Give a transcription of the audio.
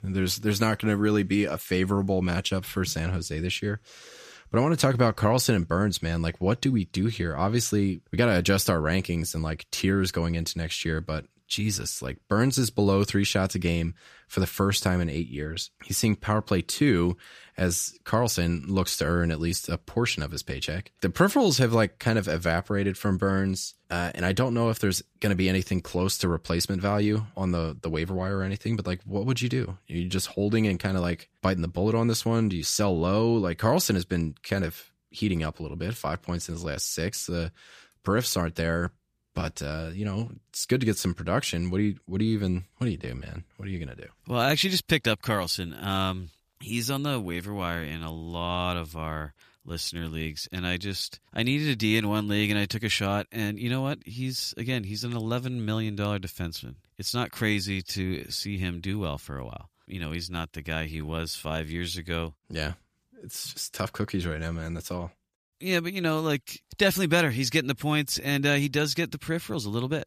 there's not going to really be a favorable matchup for San Jose this year. But I want to talk about Carlson and Burns, man. Like, what do we do here? Obviously, we got to adjust our rankings and like tiers going into next year, but. Jesus, like Burns is below three shots a game for the first time in eight years. He's seeing power play two, as Carlson looks to earn at least a portion of his paycheck. The peripherals have like kind of evaporated from Burns, uh, and I don't know if there's going to be anything close to replacement value on the the waiver wire or anything. But like, what would you do? Are You just holding and kind of like biting the bullet on this one? Do you sell low? Like Carlson has been kind of heating up a little bit, five points in his last six. The peripherals aren't there. But uh, you know, it's good to get some production. What do you? What do you even? What do you do, man? What are you gonna do? Well, I actually just picked up Carlson. Um, he's on the waiver wire in a lot of our listener leagues, and I just I needed a D in one league, and I took a shot. And you know what? He's again, he's an eleven million dollar defenseman. It's not crazy to see him do well for a while. You know, he's not the guy he was five years ago. Yeah, it's just tough cookies right now, man. That's all. Yeah, but you know, like definitely better. He's getting the points and uh he does get the peripherals a little bit.